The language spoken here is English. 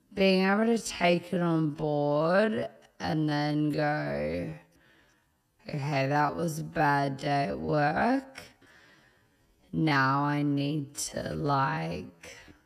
being able to take it on board and then go, Okay, that was a bad day at work. Now I need to like